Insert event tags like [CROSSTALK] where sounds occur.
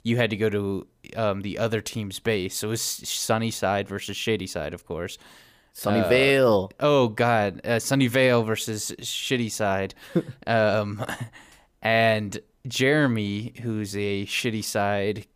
you had to go to um, the other team's base. So it was sunny side versus shady side, of course. Sunnyvale. Uh, oh God, uh, sunny Vale versus Shitty Side, [LAUGHS] um, and. Jeremy, who's a shitty side